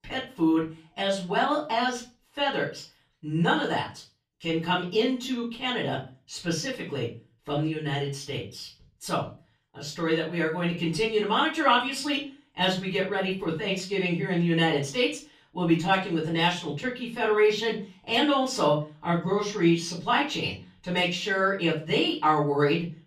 pet food, as well as feathers. None of that can come into Canada, specifically from the United States. So, a story that we are going to continue to monitor, obviously. As we get ready for Thanksgiving here in the United States, we'll be talking with the National Turkey Federation and also our grocery supply chain to make sure if they are worried,